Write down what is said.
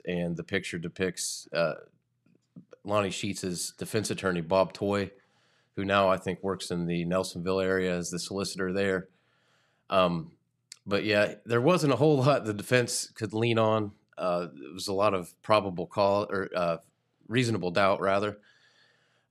and the picture depicts uh, Lonnie Sheets' defense attorney, Bob Toy, who now I think works in the Nelsonville area as the solicitor there. Um, but yeah, there wasn't a whole lot the defense could lean on. Uh, it was a lot of probable call or uh, reasonable doubt, rather. Uh,